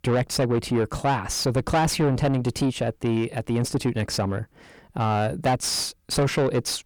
direct segue to your class. So, the class you're intending to teach at the at the institute next summer, uh, that's social. It's